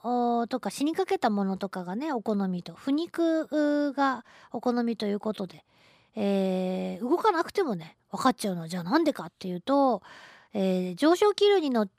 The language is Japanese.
とか死にかけたものとかがねお好みと腐肉がお好みということで、えー、動かなくてもね分かっちゃうのじゃあなんでかっていうと、えー、上昇気流に乗っ